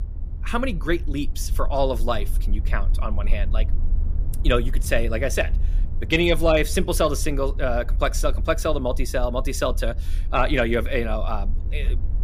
how many great leaps for all of life can you count on one hand? Like, you know, you could say, like I said. Beginning of life, simple cell to single, uh, complex cell, complex cell to multi cell, multi cell to, uh, you know, you have, you know,